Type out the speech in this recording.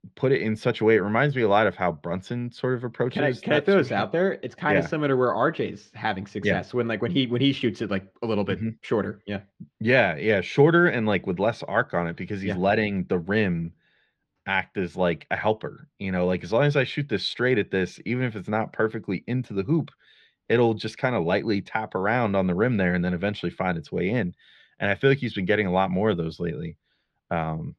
put it in such a way. It reminds me a lot of how Brunson sort of approaches. Can I throw like, out there? It's kind yeah. of similar to where RJ's having success yeah. when, like, when he when he shoots it like a little bit mm-hmm. shorter. Yeah. Yeah, yeah, shorter and like with less arc on it because he's yeah. letting the rim act as like a helper. You know, like as long as I shoot this straight at this, even if it's not perfectly into the hoop, it'll just kind of lightly tap around on the rim there and then eventually find its way in. And I feel like he's been getting a lot more of those lately. Um,